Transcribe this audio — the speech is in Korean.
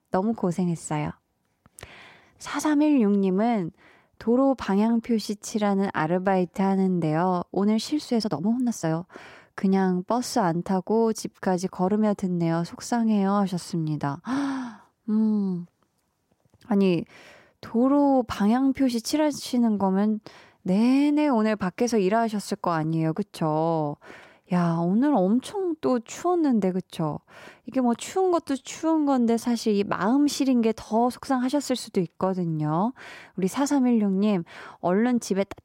너무 고생했어요. 4316님은 도로 방향 표시치라는 아르바이트 하는데요. 오늘 실수해서 너무 혼났어요. 그냥 버스 안 타고 집까지 걸으며 듣네요. 속상해요 하셨습니다. 음... 아니 도로 방향표시 칠하시는 거면 내내 오늘 밖에서 일하셨을 거 아니에요 그쵸 야 오늘 엄청 또 추웠는데 그쵸 이게 뭐 추운 것도 추운 건데 사실 이 마음 시린 게더 속상하셨을 수도 있거든요 우리 4316님 얼른 집에